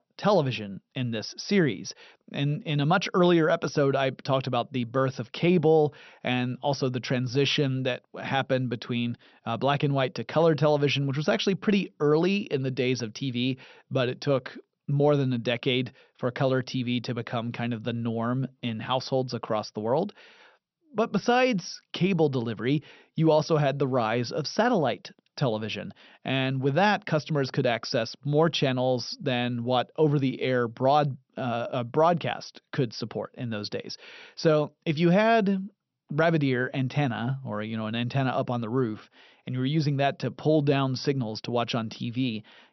television in this series. And in a much earlier episode I talked about the birth of cable and also the transition that happened between uh, black and white to color television which was actually pretty early in the days of TV, but it took more than a decade for color TV to become kind of the norm in households across the world. But besides cable delivery, you also had the rise of satellite. Television. And with that, customers could access more channels than what over the air broad, uh, broadcast could support in those days. So if you had Ravidir antenna or you know, an antenna up on the roof and you were using that to pull down signals to watch on TV,